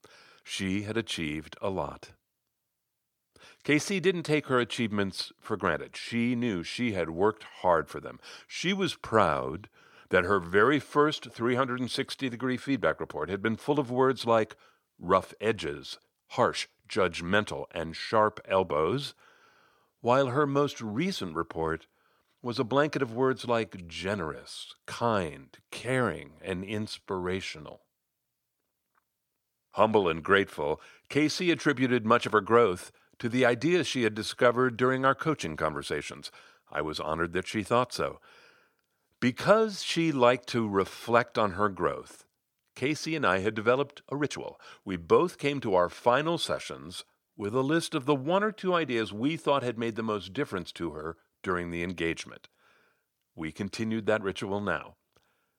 she had achieved a lot. casey didn't take her achievements for granted she knew she had worked hard for them she was proud that her very first three hundred sixty degree feedback report had been full of words like rough edges. Harsh, judgmental, and sharp elbows, while her most recent report was a blanket of words like generous, kind, caring, and inspirational. Humble and grateful, Casey attributed much of her growth to the ideas she had discovered during our coaching conversations. I was honored that she thought so. Because she liked to reflect on her growth, Casey and I had developed a ritual. We both came to our final sessions with a list of the one or two ideas we thought had made the most difference to her during the engagement. We continued that ritual now.